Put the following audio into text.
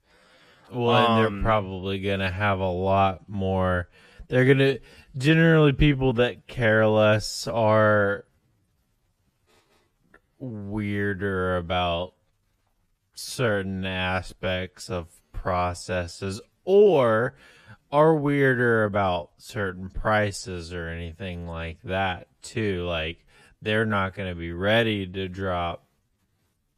Well, um, and they're probably gonna have a lot more, they're gonna generally people that care less are. Weirder about certain aspects of processes, or are weirder about certain prices or anything like that, too. Like, they're not going to be ready to drop